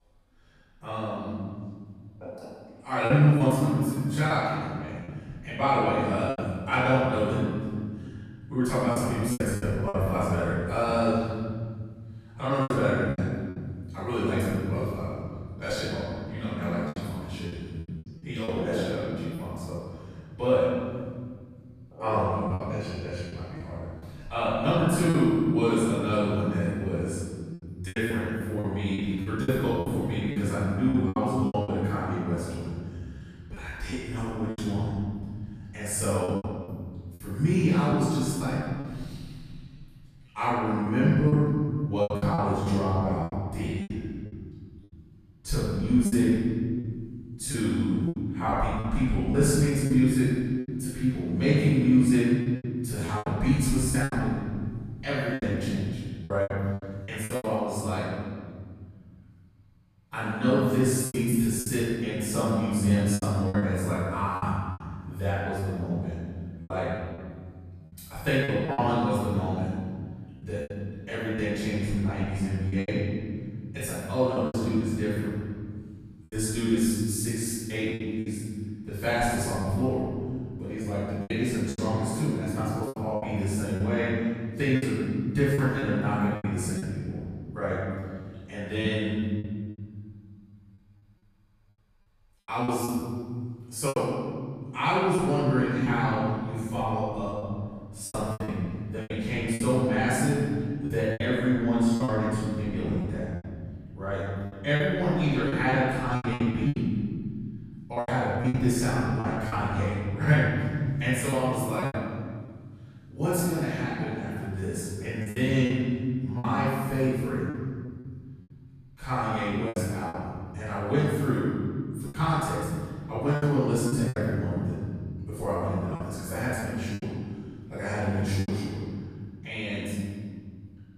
Um. all right. Let me move on to number two. Shout out Kendrick, man. And by the way, uh, I don't know that. We were talking about some people say to pimp a butterfly is better. Uh, I don't know that's better than that. I really like to pimp a butterfly though. That shit hard. You know me. I like G Funk and shit, and he opened yeah. that shit up with G Funk. So, but oh, I don't yeah. know, dog. That shit. That shit might be harder. Uh Number two was another one that was different for me, or difficult for me, because I knew I was going with a Kanye West joint, but I didn't know which one, and so. For me, I was just like, I remember what college dropout did to music, to how people people listening to music, to people making music, to how the beats was sounding. Everything changed, right? And so I was like, I know this needs to sit in some museum somewhere as like, ah, that was the moment. Like. I think LeBron was the moment that everything changed from '90s NBA. It's like, oh no, this dude is different. This dude is six eight. He's the fastest on the floor, but he's like the biggest and the strongest too. And that's not supposed to all be the same way. Things are different, and they're not going to be the same anymore, right? And then I was so I was wondering how you follow up. Something that became so massive that everyone started to emulate that, right? Everyone either had a Kanye beat or had a beat that sounded like Kanye, right? And so I was like, what's gonna happen after this? And then my favorite Kanye West album, and I went through for context, I went through and listened to every one of them before I landed on this because I had to make sure. Like, I had to make sure, sure. And